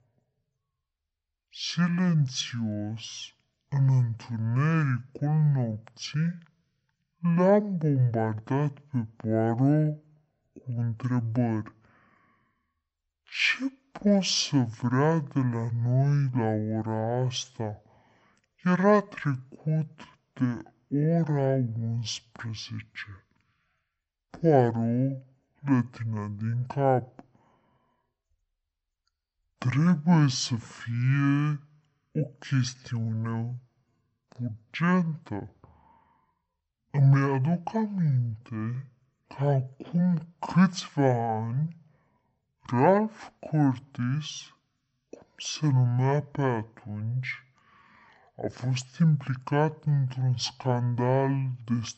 silențios, în întunericul nopții, l-am bombardat pe Poirot cu întrebări. Ce poți să vrea de la noi la ora asta? Era trecut de ora 11. Poirot lătina din cap. Trebuie să fie o chestiune urgentă. Îmi aduc aminte că acum câțiva ani, Ralph Curtis, cum se numea pe atunci, a fost implicat într-un scandal